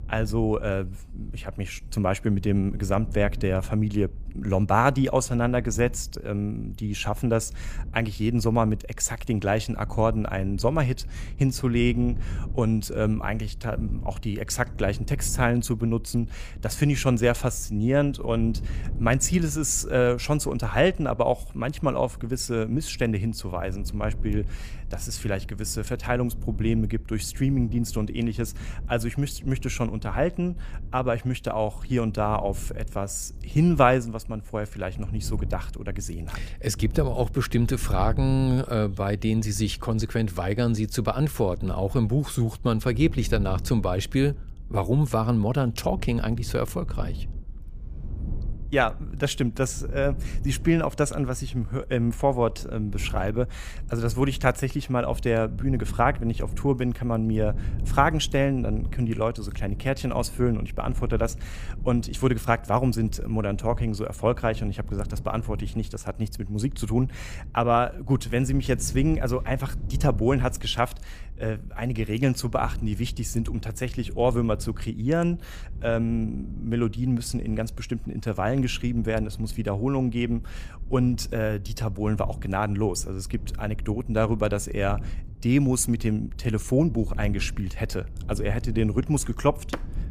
Also, ich habe mich zum Beispiel mit dem Gesamtwerk der Familie Lombardi auseinandergesetzt. Die schaffen das eigentlich jeden Sommer mit exakt den gleichen Akkorden einen Sommerhit hinzulegen und eigentlich auch die exakt gleichen Textzeilen zu benutzen. Das finde ich schon sehr faszinierend und mein Ziel ist es, schon zu unterhalten, aber auch manchmal auf gewisse Missstände hinzuweisen. Zum Beispiel, dass es vielleicht gewisse. Verteilungsprobleme gibt durch Streamingdienste und ähnliches. Also ich möchte müß, schon unterhalten, aber ich möchte auch hier und da auf etwas hinweisen, was man vorher vielleicht noch nicht so gedacht oder gesehen hat. Es gibt aber auch bestimmte Fragen, bei denen Sie sich konsequent weigern, sie zu beantworten. Auch im Buch sucht man vergeblich danach. Zum Beispiel, warum waren Modern Talking eigentlich so erfolgreich? Ja, das stimmt. Das, äh, Sie spielen auf das an, was ich im, im Vorwort äh, beschreibe. Also, das wurde ich tatsächlich mal auf der Bühne gefragt. Wenn ich auf Tour bin, kann man mir Fragen stellen. Dann können die Leute so kleine Kärtchen ausfüllen und ich beantworte das. Und ich wurde gefragt, warum sind Modern Talking so erfolgreich? Und ich habe gesagt, das beantworte ich nicht. Das hat nichts mit Musik zu tun. Aber gut, wenn Sie mich jetzt zwingen, also einfach Dieter Bohlen hat es geschafft, äh, einige Regeln zu beachten, die wichtig sind, um tatsächlich Ohrwürmer zu kreieren. Ähm, Melodien müssen in ganz bestimmten Intervallen geschrieben werden, es muss Wiederholungen geben und äh, Dieter Bohlen war auch gnadenlos. Also es gibt Anekdoten darüber, dass er Demos mit dem Telefonbuch eingespielt hätte. Also er hätte den Rhythmus geklopft